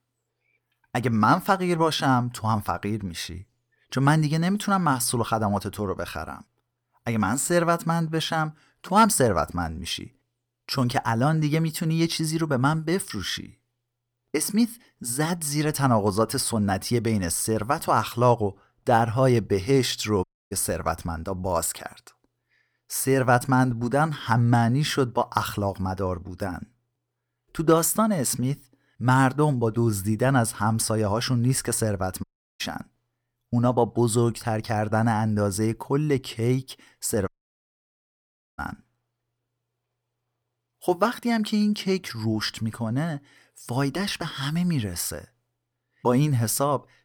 اگه من فقیر باشم تو هم فقیر میشی چون من دیگه نمیتونم محصول و خدمات تو رو بخرم اگه من ثروتمند بشم تو هم ثروتمند میشی چون که الان دیگه میتونی یه چیزی رو به من بفروشی اسمیت زد زیر تناقضات سنتی بین ثروت و اخلاق و درهای بهشت رو ثروتمندا باز کرد ثروتمند بودن هم معنی شد با اخلاق مدار بودن تو داستان اسمیت مردم با دزدیدن از همسایه‌هاشون نیست که ثروتمند میشن اونا با بزرگتر کردن اندازه کل کیک ثروتشون میکنن. خب وقتی هم که این کیک رشد میکنه فایدهش به همه میرسه. با این حساب